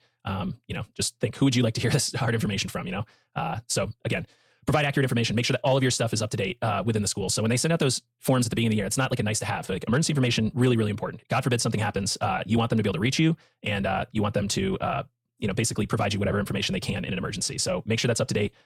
um you know, just think who would you like to hear this hard information from? You know, uh, so again, provide accurate information, make sure that all of your stuff is up to date uh, within the school. So when they send out those forms at the beginning of the year, it's not like a nice to have, like emergency information, really, really important. God forbid something happens. Uh, you want them to be able to reach you and uh, you want them to, uh, you know, basically provide you whatever information they can in an emergency. So make sure that's up to